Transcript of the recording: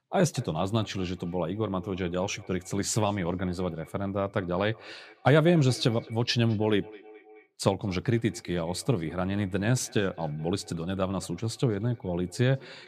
A ja ste to naznačili, že to bola Igor Matovič a ďalší, ktorí chceli s vami organizovať referenda a tak ďalej. A ja viem, že ste voči nemu boli celkom že kritický a ostrov vyhranený. Dnes ste, a boli ste donedávna súčasťou jednej koalície.